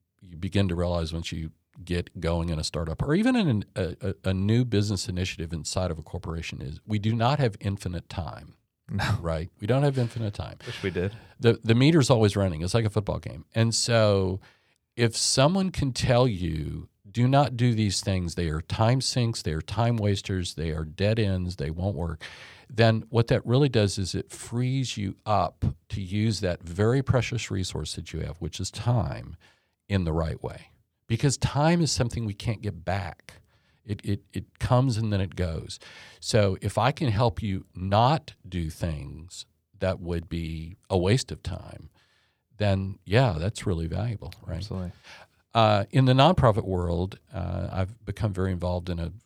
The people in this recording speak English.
you begin to realize once you get going in a startup or even in an, a, a new business initiative inside of a corporation is we do not have infinite time no right we don't have infinite time which we did the, the meter's always running it's like a football game and so if someone can tell you do not do these things they are time sinks they are time wasters they are dead ends they won't work then what that really does is it frees you up to use that very precious resource that you have which is time in the right way because time is something we can't get back it, it, it comes and then it goes. So, if I can help you not do things that would be a waste of time, then yeah, that's really valuable, right? Absolutely. Uh, in the nonprofit world, uh, I've become very involved in a,